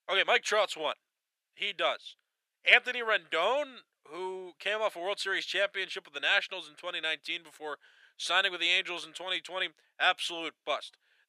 Okay, Mike Trout's one. He does. Anthony Rendon, who came off a World Series championship with the Nationals in 2019 before signing with the Angels in 2020, absolute bust.